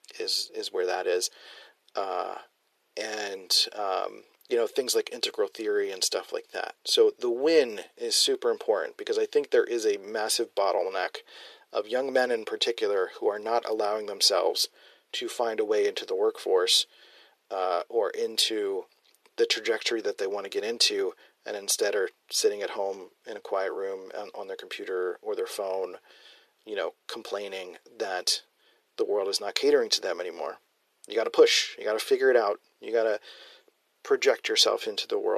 is is where that is, uh, and um, you know things like integral theory and stuff like that. So the win is super important because I think there is a massive bottleneck of young men in particular who are not allowing themselves to find a way into the workforce. Uh, or into the trajectory that they want to get into and instead are sitting at home in a quiet room and on their computer or their phone you know complaining that the world is not catering to them anymore you got to push you got to figure it out you got to project yourself into the